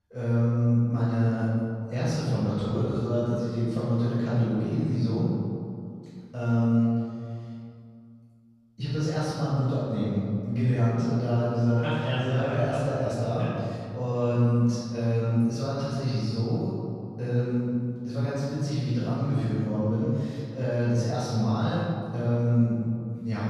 ähm, meine erste Formulatur. Das war tatsächlich die Formulatur in der Kardiologie. Wieso? Ähm, ich habe das erste Mal Blut abnehmen gelernt, da in dieser... Ach, erst da. Ja, erst da. Okay. Und ähm, es war tatsächlich so, ähm, es war ganz witzig, wie ich dran geführt worden bin. Äh, das erste Mal, ähm, ja,